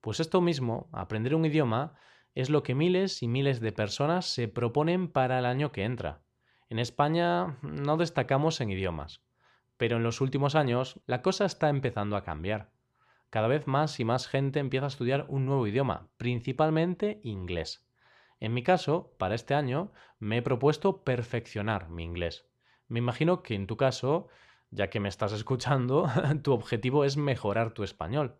Pues esto mismo, aprender un idioma, es lo que miles y miles de personas se proponen para el año que entra. En España no destacamos en idiomas. Pero en los últimos años la cosa está empezando a cambiar. Cada vez más y más gente empieza a estudiar un nuevo idioma, principalmente inglés. En mi caso, para este año, me he propuesto perfeccionar mi inglés. Me imagino que en tu caso, ya que me estás escuchando, tu objetivo es mejorar tu español.